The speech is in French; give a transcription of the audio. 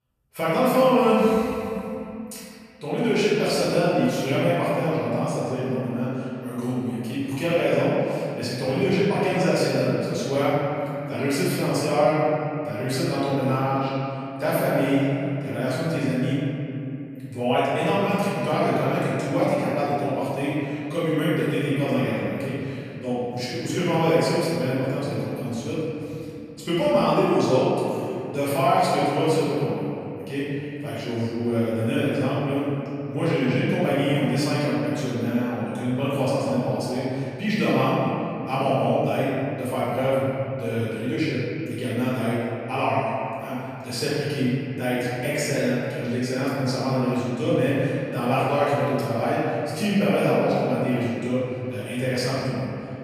Fait que dans le fond, là. Ton leadership personnel, y est tu vraiment important? J'entends ça dire énormément un gros oui, OK? Pour quelle raison? Mais c'est que ton leadership organisationnel, que ce soit ta réussite financière, ta réussite dans ton ménage, ta famille, tes relations avec tes amis, vont être énormément tributaires de comment que toi, es capable de te comporter comme humain et de tenir tes propres engagements, OK? Donc, où, je, où est-ce que je m'en vais avec ça? Puis c'est bien important, vous allez comprendre tout de suite. Tu peux pas demander aux autres de faire ce que toi, tu fais pas toi-même, OK? Fait que je vais vous euh, donner un exemple, là. Moi, j'ai une compagnie, on est cinq actuellement, on a connu une bonne croissance l'année passée, puis je demande à mon monde d'être, de faire preuve de, de leadership également, d'être à l'heure, hein, de s'appliquer, d'être excellent. Puis quand je dis excellent, n'est pas nécessairement dans le résultat, mais dans l'ardeur qu'ils mettent au travail, ce qui me permet d'avoir justement des résultats euh, intéressants pour tout le monde.